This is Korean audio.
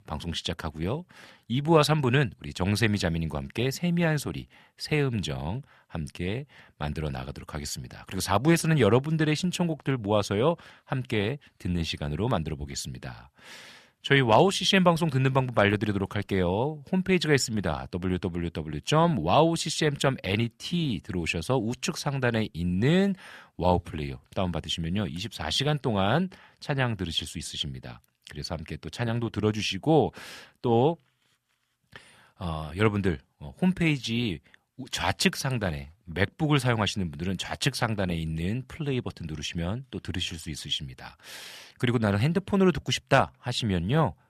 방송 시작하고요 2부와 3부는 우리 정세미 자매님과 함께 세미한 소리 새음정 함께 만들어 나가도록 하겠습니다 그리고 4부에서는 여러분들의 신청곡들 모아서요 함께 듣는 시간으로 만들어 보겠습니다 저희 와우 ccm 방송 듣는 방법 알려드리도록 할게요. 홈페이지가 있습니다. www.wowccm.net 들어오셔서 우측 상단에 있는 와우 플레이어 다운받으시면요. 24시간 동안 찬양 들으실 수 있으십니다. 그래서 함께 또 찬양도 들어주시고, 또, 어, 여러분들, 홈페이지 좌측 상단에 맥북을 사용하시는 분들은 좌측 상단에 있는 플레이 버튼 누르시면 또 들으실 수 있으십니다. 그리고 나는 핸드폰으로 듣고 싶다 하시면요.